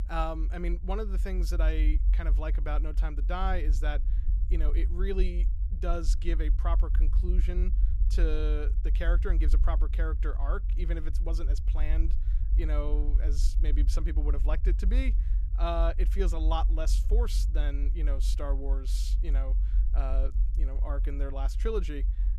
um, i mean one of the things that i kind of like about no time to die is that you know it really does give a proper conclusion to the character and gives a proper character arc even if it wasn't as planned you know as maybe some people would have liked it to be uh, it feels a lot less force than you know Star Wars you know uh you know arc in their last trilogy